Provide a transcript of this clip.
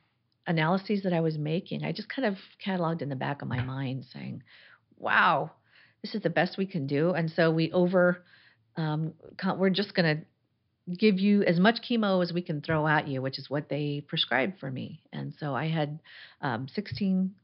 analyses that I was making, I just kind of cataloged in the back of my mind saying, wow, this is the best we can do. And so we over, um, we're just going to. Give you as much chemo as we can throw at you, which is what they prescribed for me, and so I had um, sixteen